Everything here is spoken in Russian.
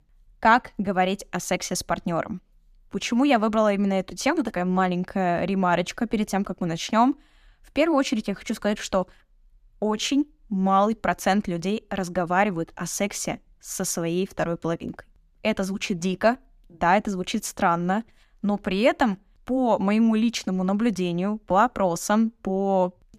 как говорить о сексе с партнером. Почему я выбрала именно эту тему, такая маленькая ремарочка перед тем, как мы начнем. В первую очередь я хочу сказать, что очень малый процент людей разговаривают о сексе со своей второй половинкой. Это звучит дико, да, это звучит странно, но при этом по моему личному наблюдению, по опросам, по